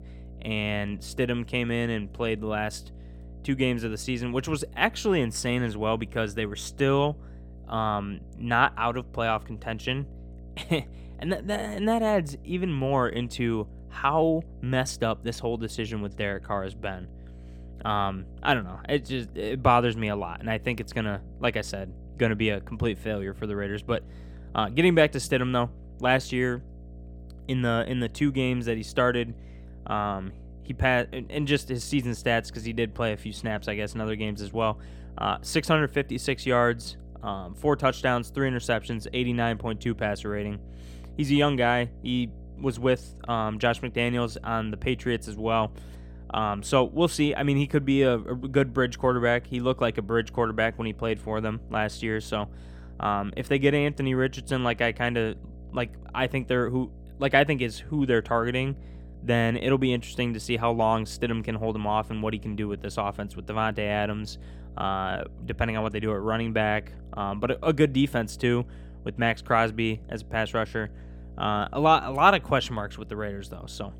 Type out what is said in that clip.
and Stidham came in and played the last two games of the season, which was actually insane as well because they were still um not out of playoff contention and, th- th- and that adds even more into how messed up this whole decision with derek carr has been um i don't know it just it bothers me a lot and i think it's gonna like i said gonna be a complete failure for the raiders but uh getting back to Stidham though last year in the in the two games that he started um he passed and, and just his season stats because he did play a few snaps i guess in other games as well uh 656 yards um, four touchdowns three interceptions 89.2 passer rating he's a young guy he was with um, josh mcdaniels on the patriots as well um, so we'll see i mean he could be a, a good bridge quarterback he looked like a bridge quarterback when he played for them last year so um, if they get anthony richardson like i kind of like i think they're who like i think is who they're targeting then it'll be interesting to see how long Stidham can hold him off and what he can do with this offense with Devontae Adams, uh, depending on what they do at running back. Um, but a, a good defense too with Max Crosby as a pass rusher. Uh, a lot, a lot of question marks with the Raiders though. So